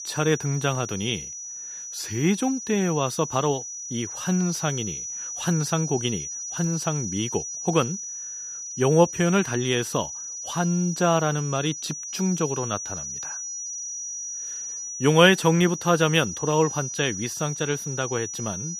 차례 등장하더니 세종 때에 와서 바로 이 환상이니, 환상곡이니, 환상미곡 혹은 영어 표현을 달리해서 환자라는 말이 집중적으로 나타납니다. 용어의 정리부터 하자면 돌아올 환자의 윗상자를 쓴다고 했지만